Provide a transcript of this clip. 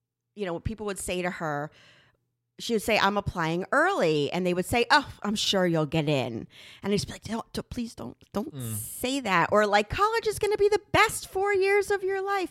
you know, what people would say to her, she would say, I'm applying early. And they would say, Oh, I'm sure you'll get in. And I'd be like, don't, don't, please don't, don't mm. say that. Or like, college is gonna be the best four years of your